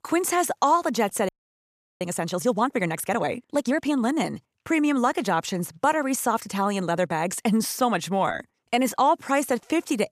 Quince has all the jet-setting essentials you'll want for your next getaway, like European linen, premium luggage options, buttery soft Italian leather bags, and so much more. And is all priced at fifty to